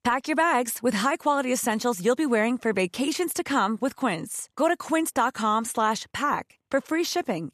pack your bags with high quality essentials you'll be wearing for vacations to come with quince go to quince.com slash pack for free shipping